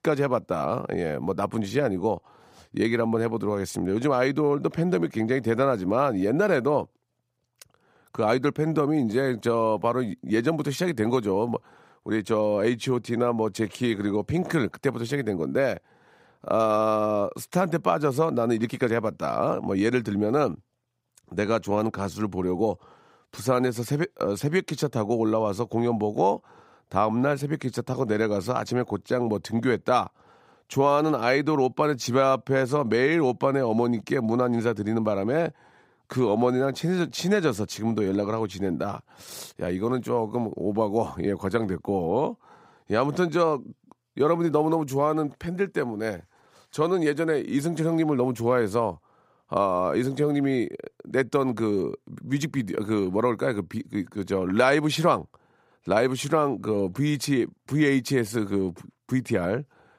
해봤다. 예뭐 나쁜 짓이 아니고 얘기를 한번 해보도록 하겠습니다. 요즘 아이돌도 팬덤이 굉장히 대단하지만 옛날에도 그 아이돌 팬덤이 이제 저 바로 예전부터 시작이 된 거죠. 뭐 우리 저 HOT나 뭐 제키 그리고 핑클 그때부터 시작이 된 건데 어 스타한테 빠져서 나는 이렇게까지 해봤다. 뭐 예를 들면은 내가 좋아하는 가수를 보려고 부산에서 새벽 새벽 기차 타고 올라와서 공연 보고 다음 날 새벽 기차 타고 내려가서 아침에 곧장 뭐 등교했다. 좋아하는 아이돌 오빠네 집 앞에서 매일 오빠네 어머니께 무난 인사 드리는 바람에. 그 어머니랑 친해져, 친해져서 지금도 연락을 하고 지낸다. 야 이거는 조금 오버고 예 과장됐고. 야, 아무튼 저 여러분들이 너무 너무 좋아하는 팬들 때문에 저는 예전에 이승철 형님을 너무 좋아해서 아이승철 어, 형님이 냈던 그뮤직비디오그 뭐라고 할까요 그저 그, 그, 그 라이브 실황 라이브 실황 그 V H V H S 그 V T R 어,